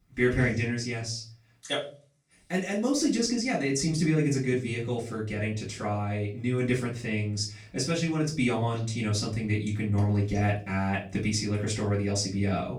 beer pairing dinners yes yep and and mostly just because yeah it seems to be like it's a good vehicle for getting to try new and different things especially when it's beyond you know something that you can normally get at the bc liquor store or the lcbo